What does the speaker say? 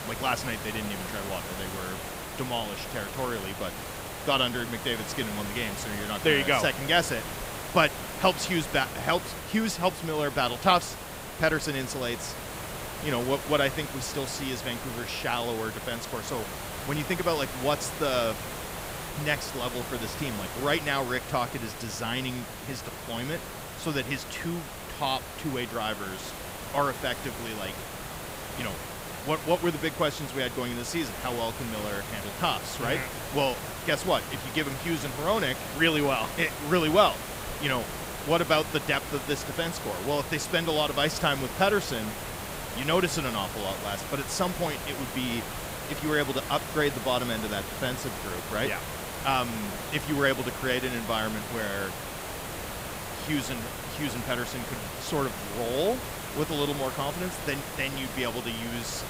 Like last night, they didn't even tread water. They were demolished territorially, but got under McDavid's skin and won the game. So you're not going to go. second guess it. But helps Hughes ba- helps Hughes helps Miller battle toughs Pedersen insulates. You know what? What I think we still see is Vancouver's shallower defense core. So when you think about like what's the Next level for this team. Like right now, Rick Tockett is designing his deployment so that his two top two way drivers are effectively like, you know, what what were the big questions we had going into the season? How well can Miller handle Tufts, right? Mm-hmm. Well, guess what? If you give him Hughes and heronic Really well. It, really well. You know, what about the depth of this defense core? Well, if they spend a lot of ice time with Pedersen, you notice it an awful lot less. But at some point, it would be if you were able to upgrade the bottom end of that defensive group, right? Yeah. Um, if you were able to create an environment where Hughes and, Hughes and Pedersen could sort of roll with a little more confidence, then, then you'd be able to use